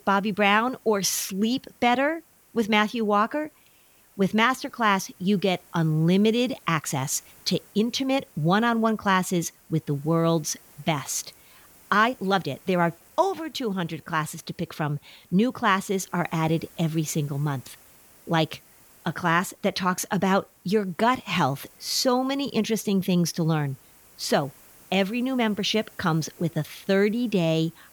Bobby Brown or sleep better with Matthew Walker, with Masterclass, you get unlimited access to intimate one on one classes with the world's best. I loved it. There are over 200 classes to pick from. New classes are added every single month, like a class that talks about your gut health. So many interesting things to learn. So every new membership comes with a 30-day